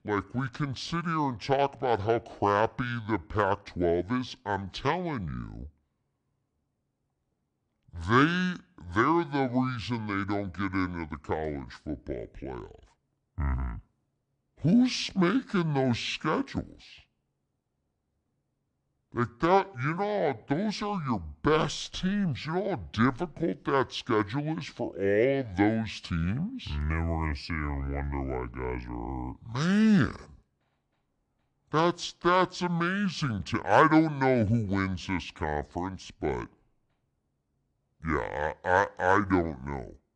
like, we can sit here and talk about how crappy the Pac-12 is. I'm telling you, they—they're the reason they don't get into the college football playoff. Mm-hmm. Who's making those schedules? Like that, you know, those are your best teams. You know how difficult that schedule is for all of those teams. And then we're gonna sit here and wonder why guys are hurt. Man, that's—that's that's amazing. To I don't know who wins this conference, but yeah, I—I I, I don't know.